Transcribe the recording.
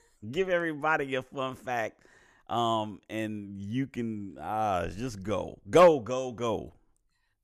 give everybody a fun fact, Um, and you can uh, just go, go, go, go.